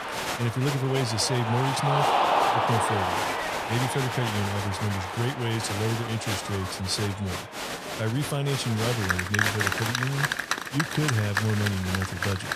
And if you're looking for ways to save more each month, look no further. Navy Federal Credit Union offers members great ways to lower their interest rates and save more. By refinancing your auto loan with Navy Federal Credit Union, you could have more money in your monthly budget.